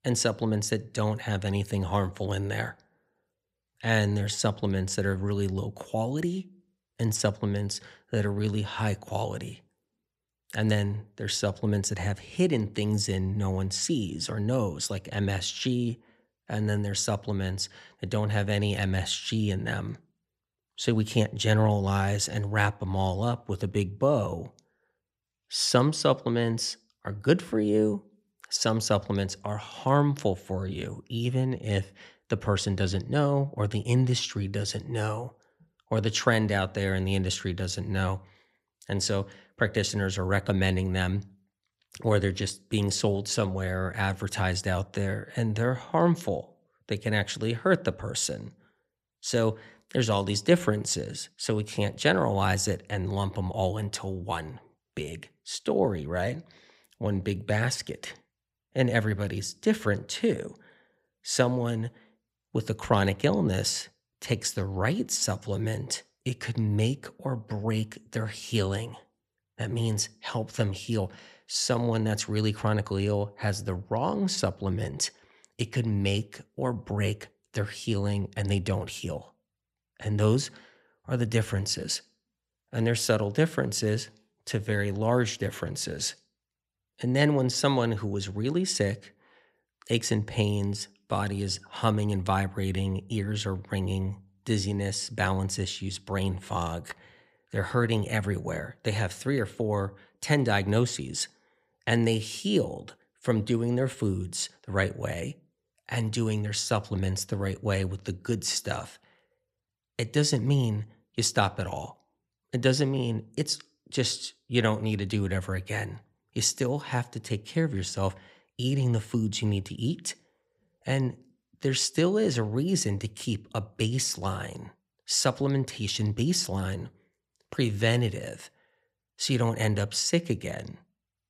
and supplements that don't have anything harmful in there and there's supplements that are really low quality and supplements that are really high quality and then there's supplements that have hidden things in no one sees or knows, like MSG. And then there's supplements that don't have any MSG in them. So we can't generalize and wrap them all up with a big bow. Some supplements are good for you. Some supplements are harmful for you, even if the person doesn't know, or the industry doesn't know, or the trend out there in the industry doesn't know. And so, practitioners are recommending them or they're just being sold somewhere or advertised out there and they're harmful they can actually hurt the person so there's all these differences so we can't generalize it and lump them all into one big story right one big basket and everybody's different too someone with a chronic illness takes the right supplement it could make or break their healing that means help them heal someone that's really chronically ill has the wrong supplement it could make or break their healing and they don't heal and those are the differences and there's subtle differences to very large differences and then when someone who was really sick aches and pains body is humming and vibrating ears are ringing dizziness balance issues brain fog they're hurting everywhere they have three or four ten diagnoses and they healed from doing their foods the right way and doing their supplements the right way with the good stuff it doesn't mean you stop it all it doesn't mean it's just you don't need to do it ever again you still have to take care of yourself eating the foods you need to eat and there still is a reason to keep a baseline supplementation baseline preventative so you don't end up sick again